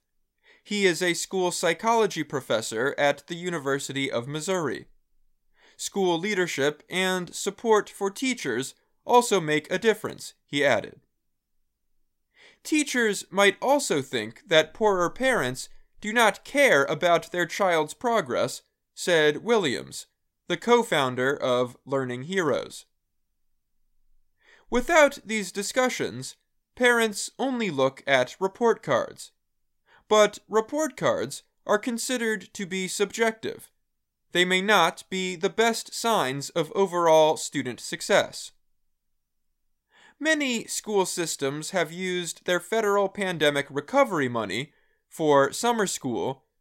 He is a school psychology professor at the University of Missouri. School leadership and support for teachers also make a difference, he added. Teachers might also think that poorer parents do not care about their child's progress said williams the co-founder of learning heroes without these discussions parents only look at report cards but report cards are considered to be subjective they may not be the best signs of overall student success many school systems have used their federal pandemic recovery money for summer school